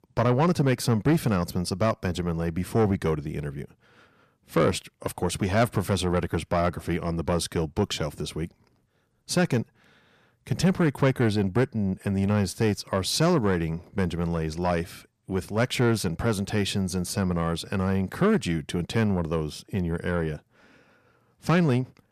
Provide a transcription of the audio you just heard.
But I wanted to make some brief announcements about Benjamin Lay before we go to the interview. First, of course, we have Professor Redeker's biography on the Buzzkill bookshelf this week. Second, contemporary Quakers in Britain and the United States are celebrating Benjamin Lay's life with lectures and presentations and seminars, and I encourage you to attend one of those in your area. Finally,